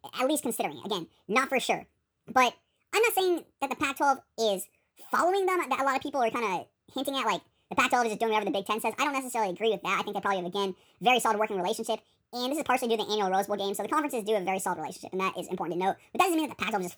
at least considering it again not for sure but i'm not saying that the pac-12 is following them that a lot of people are kind of hinting at like the Pac 12 is just doing whatever the Big Ten says. I don't necessarily agree with that. I think they probably have, again, very solid working relationship. And this is partially due to the annual Rose Bowl game. So the conferences do have a very solid relationship. And that is important to note. But that doesn't mean that the Pac-12 is just